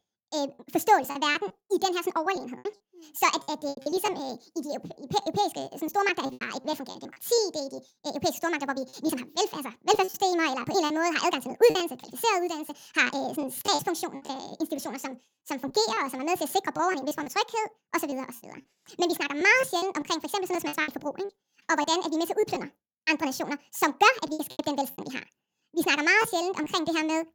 øh, forståelser af verden i den her sådan overlegenhed. Ikke? Så at, at det, det er ligesom øh, i de europæiske sådan stormagter, at vi har et velfungerende demokrati. Det er i de øh, europæiske stormagter, hvor vi ligesom har velf, altså, velfærdssystemer, eller på en eller anden måde har adgang til noget uddannelse, kvalificeret uddannelse, har øh, sådan statsfunktioner, der, institutioner, som, som fungerer og som er med til at sikre borgerne en vis form for tryghed, osv. Men vi snakker meget sjældent omkring for eksempel sådan noget som ansvarligt forbrug, ikke? og hvordan at vi er med til at udplønne andre nationer, som gør, at vi kan skabe den velstand, vi har. Vi snakker meget sjældent omkring det her med